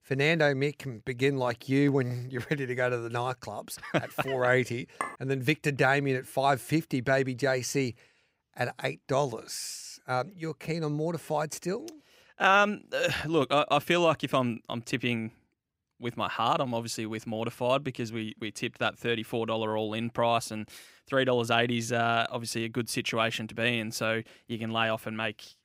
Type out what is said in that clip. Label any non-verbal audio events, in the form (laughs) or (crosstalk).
Fernando Mick can begin like you when you're ready to go to the nightclubs at four eighty. (laughs) and then Victor Damien at five fifty, baby JC at eight dollars. Um, you're keen on Mortified still? Um, uh, look, I, I feel like if I'm I'm tipping with my heart, I'm obviously with Mortified because we we tipped that thirty-four dollar all in price and three dollars eighty is uh, obviously a good situation to be in. So you can lay off and make